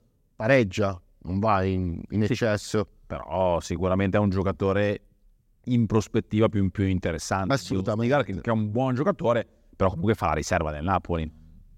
pareggia, non va in eccesso. Sì, però sicuramente è un giocatore... In prospettiva, più, in più interessante più. Magari, che è un buon giocatore, però comunque fa la riserva del Napoli.